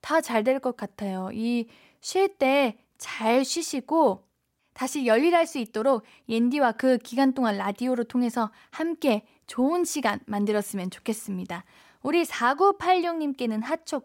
다잘될것 같아요. 이쉴때잘 쉬시고. 다시 열일할 수 있도록 옌디와 그 기간 동안 라디오를 통해서 함께 좋은 시간 만들었으면 좋겠습니다. 우리 4986님께는